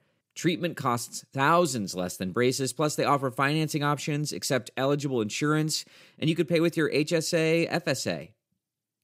Treatment costs thousands less than braces, plus, they offer financing options, accept eligible insurance, and you could pay with your HSA, FSA.